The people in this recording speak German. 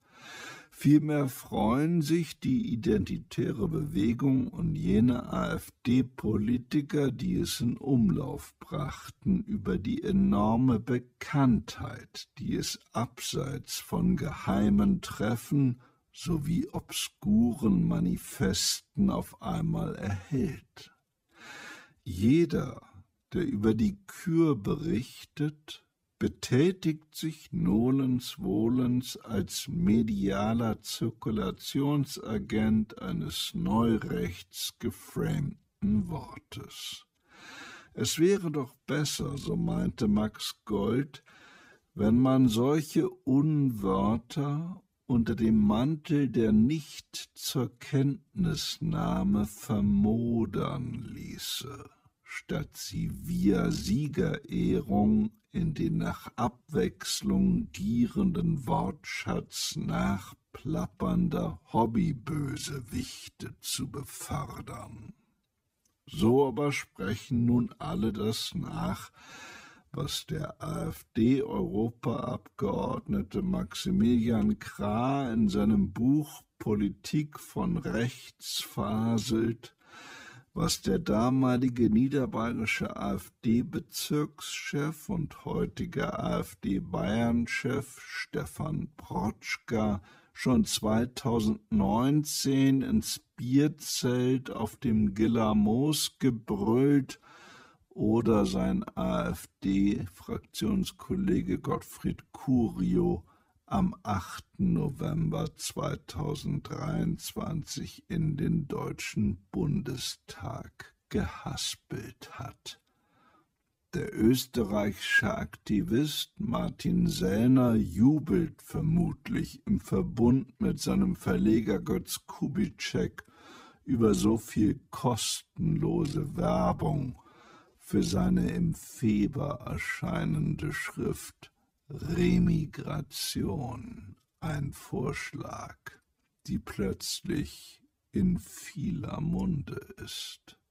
Vielmehr freuen sich die identitäre Bewegung und jene AfD-Politiker, die es in Umlauf brachten, über die enorme Bekanntheit, die es abseits von geheimen Treffen sowie obskuren Manifesten auf einmal erhält. Jeder, der über die Kür berichtet, betätigt sich nolens wohlens als medialer Zirkulationsagent eines neurechts geframten Wortes. Es wäre doch besser, so meinte Max Gold wenn man solche Unwörter unter dem Mantel der Nicht zur Kenntnisnahme vermodern ließe, statt sie via Siegerehrung in den nach Abwechslung gierenden Wortschatz nachplappernder Hobbybösewichte zu befördern. So aber sprechen nun alle das nach, was der AfD-Europaabgeordnete Maximilian Krah in seinem Buch Politik von rechts faselt, was der damalige niederbayerische AfD-Bezirkschef und heutige AfD-Bayernchef Stefan Protschka schon 2019 ins Bierzelt auf dem Gillermoos gebrüllt oder sein AfD-Fraktionskollege Gottfried Curio am 8. November 2023 in den Deutschen Bundestag gehaspelt hat der österreichische aktivist martin sellner jubelt vermutlich im verbund mit seinem verleger götz kubitschek über so viel kostenlose werbung für seine im feber erscheinende schrift "remigration", ein vorschlag, die plötzlich in vieler munde ist.